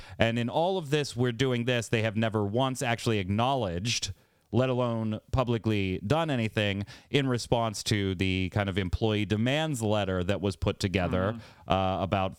And in all of this, we're doing this. They have never once actually acknowledged, let alone publicly done anything in response to the kind of employee demands letter that was put together mm-hmm. uh, about